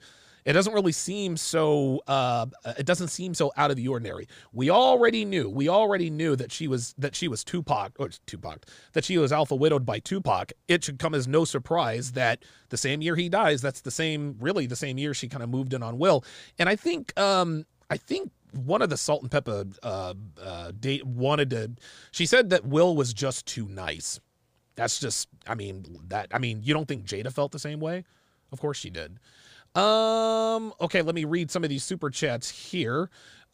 it doesn't really seem so, uh, it doesn't seem so out of the ordinary. We already knew, we already knew that she was that she was Tupac or Tupac, that she was alpha widowed by Tupac. It should come as no surprise that the same year he dies, that's the same really the same year she kind of moved in on Will, and I think um, I think. One of the salt and pepper, uh, uh, date wanted to. She said that Will was just too nice. That's just, I mean, that, I mean, you don't think Jada felt the same way? Of course she did. Um, okay, let me read some of these super chats here.